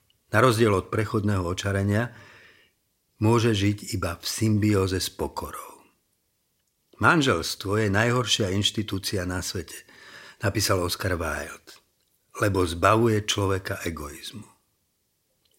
na rozdiel od prechodného očarenia, môže žiť iba v symbióze s pokorou. Manželstvo je najhoršia inštitúcia na svete, napísal Oscar Wilde, lebo zbavuje človeka egoizmu.